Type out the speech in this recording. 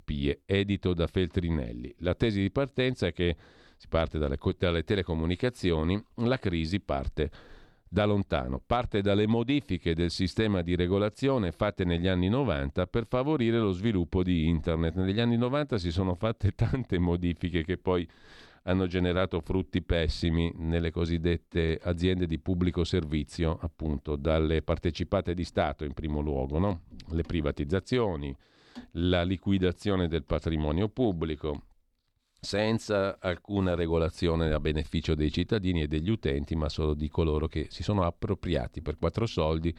edito da Feltrinelli. La tesi di partenza è che si parte dalle telecomunicazioni, la crisi parte da lontano. Parte dalle modifiche del sistema di regolazione fatte negli anni 90 per favorire lo sviluppo di Internet. Negli anni 90 si sono fatte tante modifiche che poi hanno generato frutti pessimi nelle cosiddette aziende di pubblico servizio, appunto dalle partecipate di Stato in primo luogo, no? le privatizzazioni, la liquidazione del patrimonio pubblico, senza alcuna regolazione a beneficio dei cittadini e degli utenti, ma solo di coloro che si sono appropriati per quattro soldi